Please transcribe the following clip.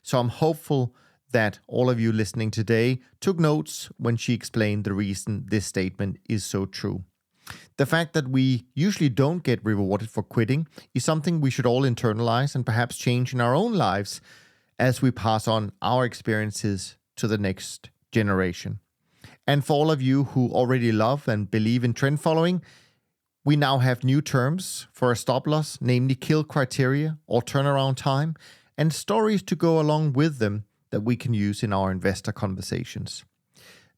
So I'm hopeful that all of you listening today took notes when she explained the reason this statement is so true. The fact that we usually don't get rewarded for quitting is something we should all internalize and perhaps change in our own lives as we pass on our experiences to the next generation. And for all of you who already love and believe in trend following, we now have new terms for a stop loss, namely kill criteria or turnaround time, and stories to go along with them that we can use in our investor conversations.